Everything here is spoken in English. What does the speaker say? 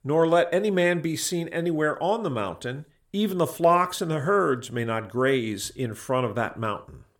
Nor let any man be seen anywhere on the mountain, even the flocks and the herds may not graze in front of that mountain.